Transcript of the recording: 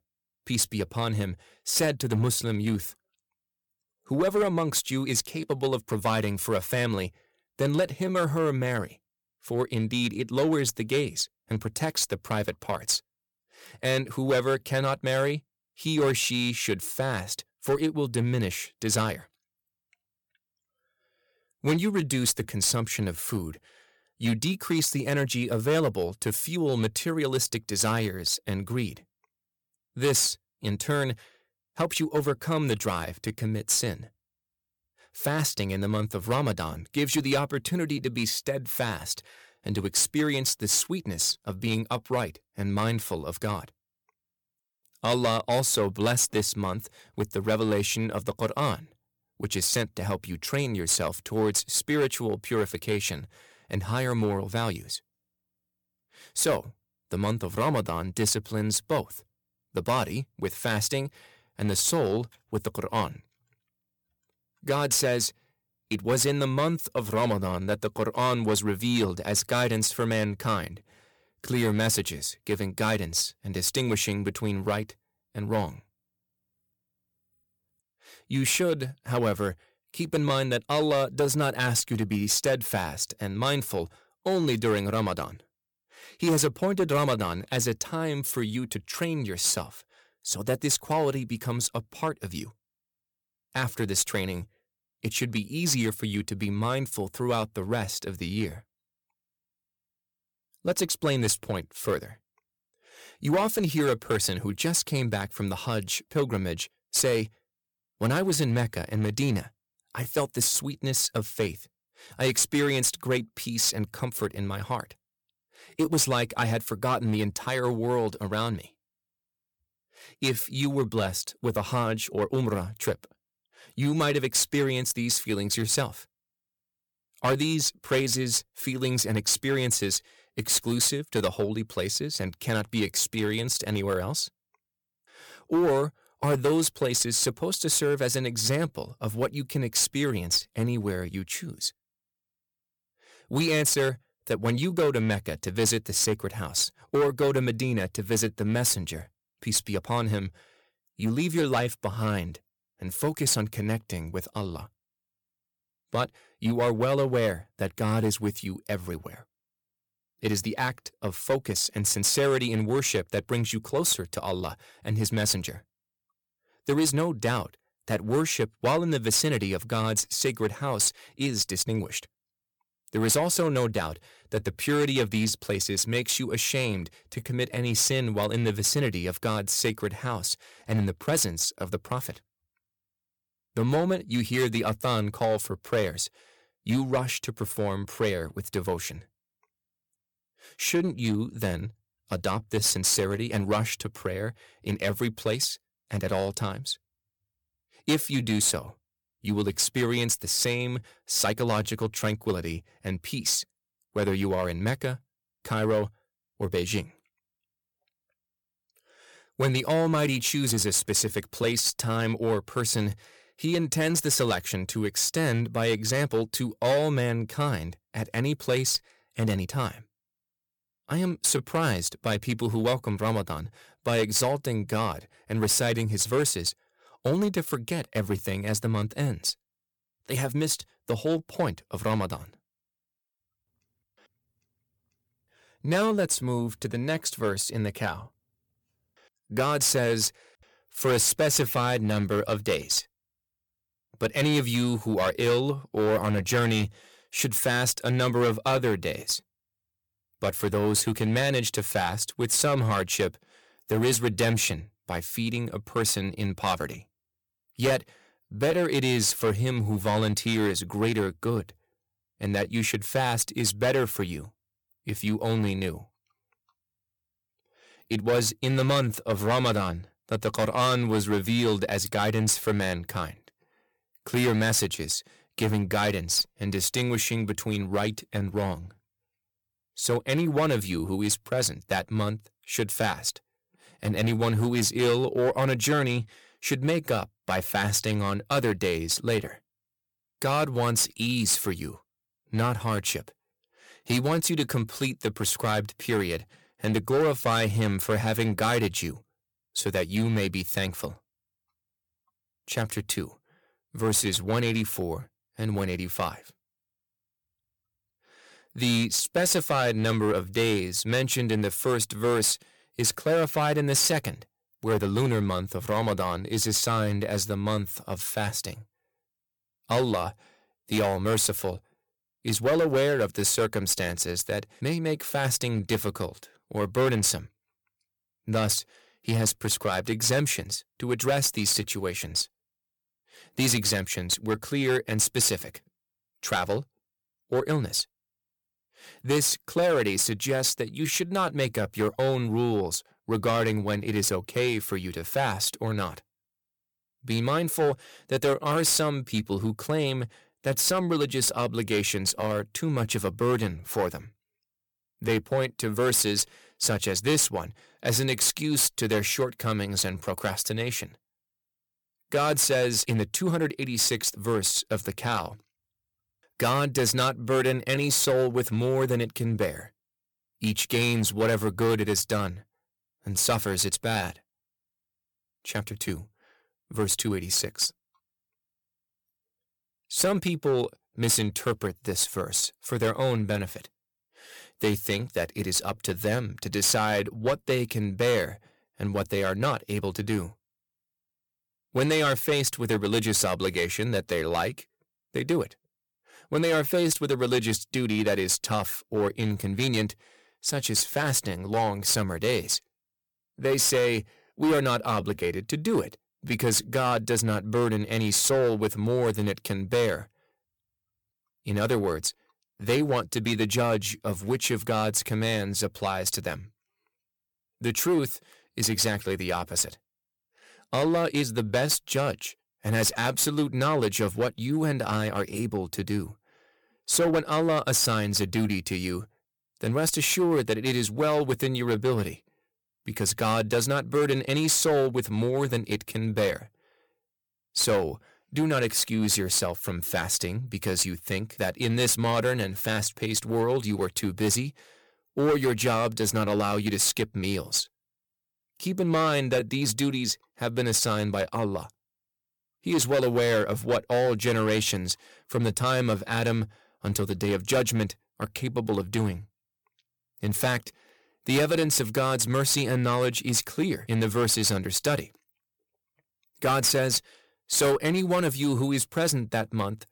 peace be upon him, said to the Muslim youth Whoever amongst you is capable of providing for a family, then let him or her marry, for indeed it lowers the gaze and protects the private parts. And whoever cannot marry, he or she should fast, for it will diminish desire. When you reduce the consumption of food, you decrease the energy available to fuel materialistic desires and greed. This, in turn, helps you overcome the drive to commit sin. Fasting in the month of Ramadan gives you the opportunity to be steadfast. And to experience the sweetness of being upright and mindful of God. Allah also blessed this month with the revelation of the Quran, which is sent to help you train yourself towards spiritual purification and higher moral values. So, the month of Ramadan disciplines both the body with fasting and the soul with the Quran. God says, it was in the month of Ramadan that the Quran was revealed as guidance for mankind, clear messages giving guidance and distinguishing between right and wrong. You should, however, keep in mind that Allah does not ask you to be steadfast and mindful only during Ramadan. He has appointed Ramadan as a time for you to train yourself so that this quality becomes a part of you. After this training, it should be easier for you to be mindful throughout the rest of the year. Let's explain this point further. You often hear a person who just came back from the Hajj pilgrimage say, When I was in Mecca and Medina, I felt the sweetness of faith. I experienced great peace and comfort in my heart. It was like I had forgotten the entire world around me. If you were blessed with a Hajj or Umrah trip, you might have experienced these feelings yourself. Are these praises, feelings, and experiences exclusive to the holy places and cannot be experienced anywhere else? Or are those places supposed to serve as an example of what you can experience anywhere you choose? We answer that when you go to Mecca to visit the sacred house or go to Medina to visit the messenger, peace be upon him, you leave your life behind. And focus on connecting with Allah. But you are well aware that God is with you everywhere. It is the act of focus and sincerity in worship that brings you closer to Allah and His Messenger. There is no doubt that worship while in the vicinity of God's sacred house is distinguished. There is also no doubt that the purity of these places makes you ashamed to commit any sin while in the vicinity of God's sacred house and in the presence of the Prophet. The moment you hear the Athan call for prayers, you rush to perform prayer with devotion. Shouldn't you, then, adopt this sincerity and rush to prayer in every place and at all times? If you do so, you will experience the same psychological tranquility and peace whether you are in Mecca, Cairo, or Beijing. When the Almighty chooses a specific place, time, or person, he intends this election to extend by example to all mankind at any place and any time. I am surprised by people who welcome Ramadan by exalting God and reciting His verses, only to forget everything as the month ends. They have missed the whole point of Ramadan. Now let's move to the next verse in the cow. God says, For a specified number of days. But any of you who are ill or on a journey should fast a number of other days. But for those who can manage to fast with some hardship, there is redemption by feeding a person in poverty. Yet, better it is for him who volunteers greater good, and that you should fast is better for you if you only knew. It was in the month of Ramadan that the Quran was revealed as guidance for mankind. Clear messages, giving guidance, and distinguishing between right and wrong. So, any one of you who is present that month should fast, and anyone who is ill or on a journey should make up by fasting on other days later. God wants ease for you, not hardship. He wants you to complete the prescribed period and to glorify Him for having guided you so that you may be thankful. Chapter 2 Verses 184 and 185. The specified number of days mentioned in the first verse is clarified in the second, where the lunar month of Ramadan is assigned as the month of fasting. Allah, the All Merciful, is well aware of the circumstances that may make fasting difficult or burdensome. Thus, He has prescribed exemptions to address these situations. These exemptions were clear and specific travel or illness. This clarity suggests that you should not make up your own rules regarding when it is okay for you to fast or not. Be mindful that there are some people who claim that some religious obligations are too much of a burden for them. They point to verses such as this one as an excuse to their shortcomings and procrastination. God says in the 286th verse of the cow, God does not burden any soul with more than it can bear. Each gains whatever good it has done and suffers its bad. Chapter 2, verse 286. Some people misinterpret this verse for their own benefit. They think that it is up to them to decide what they can bear and what they are not able to do. When they are faced with a religious obligation that they like, they do it. When they are faced with a religious duty that is tough or inconvenient, such as fasting long summer days, they say, We are not obligated to do it, because God does not burden any soul with more than it can bear. In other words, they want to be the judge of which of God's commands applies to them. The truth is exactly the opposite. Allah is the best judge and has absolute knowledge of what you and I are able to do. So when Allah assigns a duty to you, then rest assured that it is well within your ability, because God does not burden any soul with more than it can bear. So do not excuse yourself from fasting because you think that in this modern and fast paced world you are too busy, or your job does not allow you to skip meals. Keep in mind that these duties have been assigned by Allah. He is well aware of what all generations, from the time of Adam until the day of judgment, are capable of doing. In fact, the evidence of God's mercy and knowledge is clear in the verses under study. God says, So any one of you who is present that month